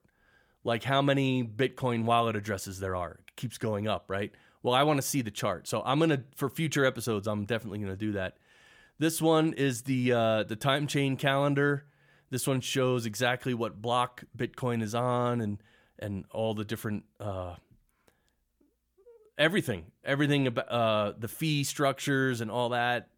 like how many bitcoin wallet addresses there are it keeps going up right well i want to see the chart so i'm going to for future episodes i'm definitely going to do that this one is the uh the time chain calendar. This one shows exactly what block bitcoin is on and and all the different uh everything. Everything about uh the fee structures and all that,